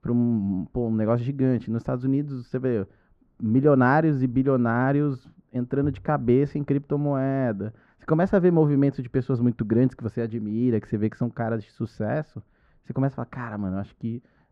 pra um, pra um negócio gigante. Nos Estados Unidos, você vê milionários e bilionários. Entrando de cabeça em criptomoeda. Você começa a ver movimentos de pessoas muito grandes que você admira, que você vê que são caras de sucesso. Você começa a falar, cara, mano, eu acho que